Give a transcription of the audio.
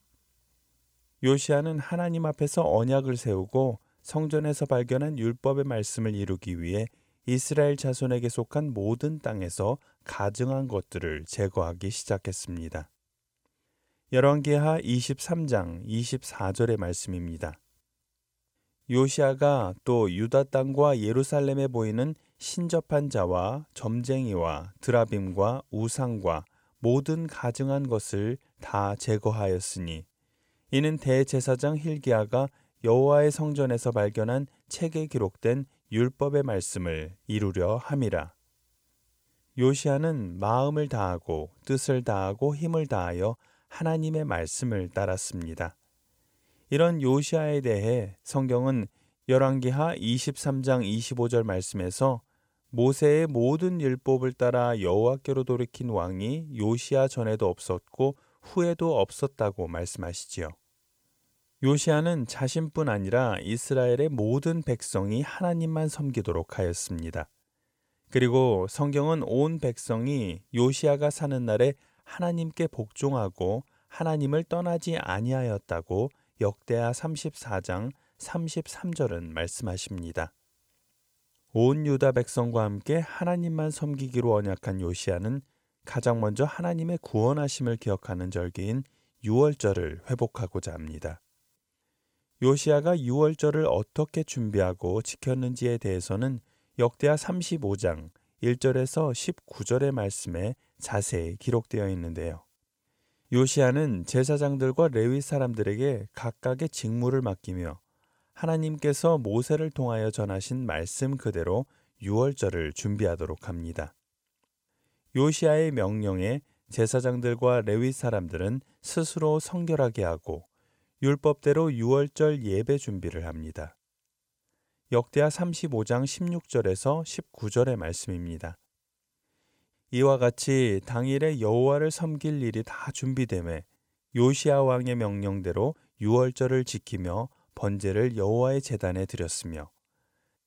요시아는 하나님 앞에서 언약을 세우고 성전에서 발견한 율법의 말씀을 이루기 위해 이스라엘 자손에게 속한 모든 땅에서 가증한 것들을 제거하기 시작했습니다. 열왕기하 23장 24절의 말씀입니다. 요시야가 또 유다 땅과 예루살렘에 보이는 신접한 자와 점쟁이와 드라빔과 우상과 모든 가증한 것을 다 제거하였으니 이는 대제사장 힐기야가 여호와의 성전에서 발견한 책에 기록된 율법의 말씀을 이루려 함이라. 요시아는 마음을 다하고 뜻을 다하고 힘을 다하여 하나님의 말씀을 따랐습니다. 이런 요시아에 대해 성경은 11기하 23장 25절 말씀에서 모세의 모든 율법을 따라 여호와께로 돌이킨 왕이 요시아 전에도 없었고 후에도 없었다고 말씀하시지요. 요시아는 자신뿐 아니라 이스라엘의 모든 백성이 하나님만 섬기도록 하였습니다. 그리고 성경은 온 백성이 요시아가 사는 날에 하나님께 복종하고 하나님을 떠나지 아니하였다고 역대하 34장 33절은 말씀하십니다. 온 유다 백성과 함께 하나님만 섬기기로 언약한 요시아는 가장 먼저 하나님의 구원하심을 기억하는 절기인 6월절을 회복하고자 합니다. 요시아가 유월절을 어떻게 준비하고 지켰는지에 대해서는 역대하 35장 1절에서 19절의 말씀에 자세히 기록되어 있는데요. 요시아는 제사장들과 레위 사람들에게 각각의 직무를 맡기며 하나님께서 모세를 통하여 전하신 말씀 그대로 유월절을 준비하도록 합니다. 요시아의 명령에 제사장들과 레위 사람들은 스스로 성결하게 하고 율법대로 6월절 예배 준비를 합니다. 역대하 35장 16절에서 19절의 말씀입니다. 이와 같이 당일에 여호와를 섬길 일이 다 준비되며 요시아 왕의 명령대로 6월절을 지키며 번제를 여호와의 재단에 드렸으며